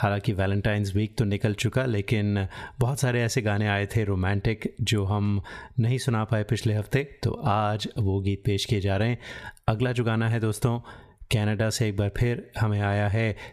Valentine's week तो निकल चुका लेकिन बहुत सारे ऐसे गाने आए थे रोमांटिक जो हम नहीं सुना पाए पिछले हफ्ते तो आज वो गीत पेश किए जा रहे हैं अगला जो गाना है दोस्तों कैनेडा से एक बार फिर हमें आया है